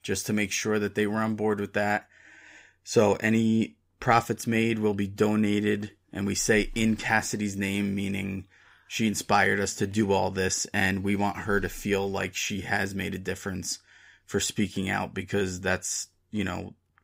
Just to make sure that they were on board with that. So, any profits made will be donated. And we say in Cassidy's name, meaning she inspired us to do all this. And we want her to feel like she has made a difference for speaking out because that's, you know,